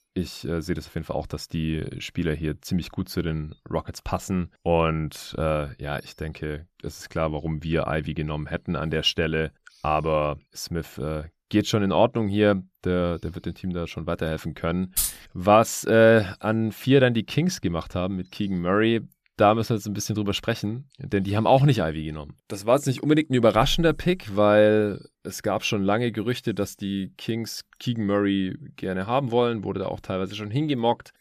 Ich äh, sehe das auf jeden Fall auch, dass die Spieler hier ziemlich gut zu den Rockets passen. Und äh, ja, ich denke, es ist klar, warum wir Ivy genommen hätten an der Stelle. Aber Smith äh, geht schon in Ordnung hier. Der, der wird dem Team da schon weiterhelfen können. Was äh, an vier dann die Kings gemacht haben mit Keegan Murray. Da müssen wir jetzt ein bisschen drüber sprechen, denn die haben auch nicht Ivy genommen. Das war jetzt nicht unbedingt ein überraschender Pick, weil es gab schon lange Gerüchte, dass die Kings Keegan Murray gerne haben wollen, wurde da auch teilweise schon hingemockt.